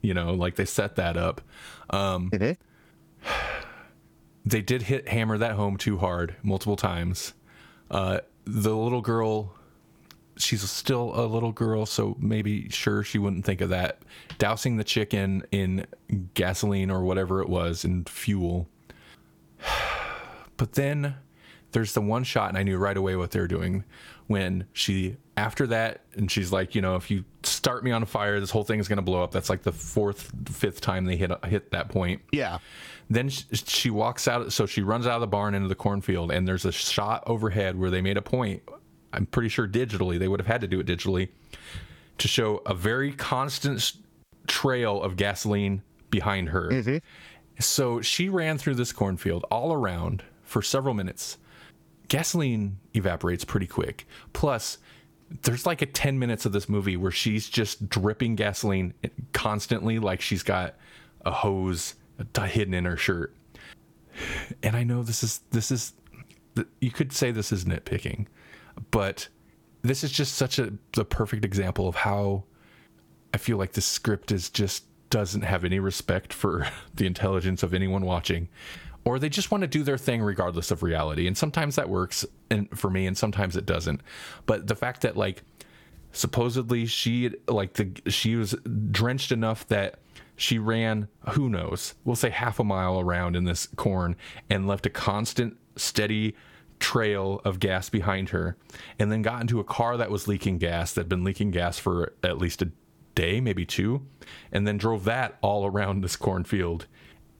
you know, like they set that up. Um, it is? they did hit hammer that home too hard multiple times uh, the little girl she's still a little girl so maybe sure she wouldn't think of that dousing the chicken in gasoline or whatever it was and fuel but then there's the one shot and i knew right away what they were doing when she after that and she's like you know if you start me on a fire this whole thing is going to blow up that's like the fourth fifth time they hit hit that point yeah then she walks out so she runs out of the barn into the cornfield and there's a shot overhead where they made a point I'm pretty sure digitally they would have had to do it digitally to show a very constant trail of gasoline behind her mm-hmm. so she ran through this cornfield all around for several minutes gasoline evaporates pretty quick plus there's like a 10 minutes of this movie where she's just dripping gasoline constantly like she's got a hose Hidden in her shirt, and I know this is this is you could say this is nitpicking, but this is just such a the perfect example of how I feel like the script is just doesn't have any respect for the intelligence of anyone watching, or they just want to do their thing regardless of reality. And sometimes that works, and for me, and sometimes it doesn't. But the fact that like supposedly she like the she was drenched enough that. She ran, who knows, we'll say half a mile around in this corn and left a constant, steady trail of gas behind her. And then got into a car that was leaking gas that had been leaking gas for at least a day, maybe two, and then drove that all around this cornfield.